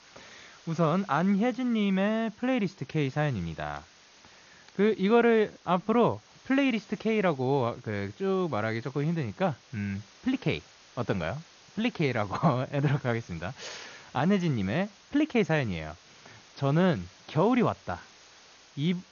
우선 안혜진 님의 플레이리스트 K 사연입니다. 그 이거를 앞으로 플레이리스트 K라고 그쭉 말하기 조금 힘드니까 음 플리 플리케이 K 어떤가요? 플리 K라고 해드어 가겠습니다. 안혜진 님의 플리 K 사연이에요. 저는 겨울이 왔다. 이